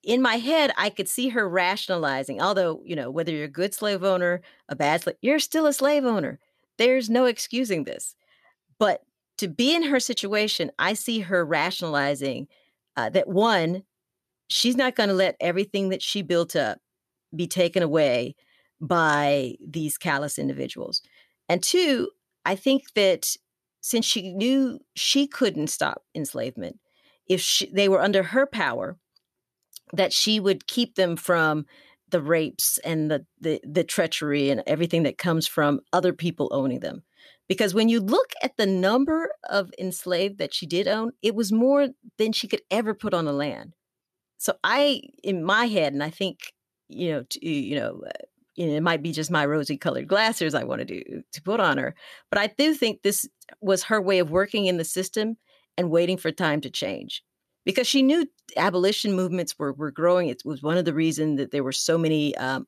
in my head, I could see her rationalizing, although, you know, whether you're a good slave owner, a bad slave, you're still a slave owner. There's no excusing this. But to be in her situation, I see her rationalizing uh, that one, She's not going to let everything that she built up be taken away by these callous individuals. And two, I think that since she knew she couldn't stop enslavement, if she, they were under her power, that she would keep them from the rapes and the, the, the treachery and everything that comes from other people owning them. Because when you look at the number of enslaved that she did own, it was more than she could ever put on the land. So I, in my head, and I think you know, to, you, know uh, you know, it might be just my rosy- colored glasses I want to do, to put on her, but I do think this was her way of working in the system and waiting for time to change, because she knew abolition movements were, were growing. It was one of the reasons that there were so many um,